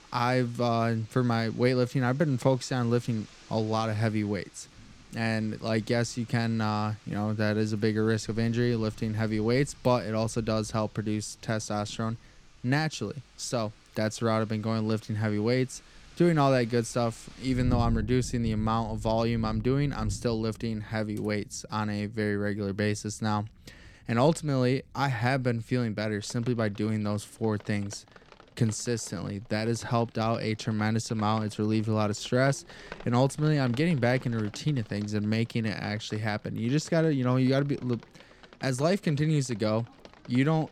I've uh, for my weightlifting, I've been focusing on lifting a lot of heavy weights, and like yes, you can, uh, you know, that is a bigger risk of injury lifting heavy weights, but it also does help produce testosterone. Naturally, so that's the route I've been going lifting heavy weights, doing all that good stuff, even though I'm reducing the amount of volume I'm doing, I'm still lifting heavy weights on a very regular basis now. And ultimately, I have been feeling better simply by doing those four things consistently. That has helped out a tremendous amount, it's relieved a lot of stress, and ultimately, I'm getting back in into routine of things and making it actually happen. You just gotta, you know, you gotta be as life continues to go. You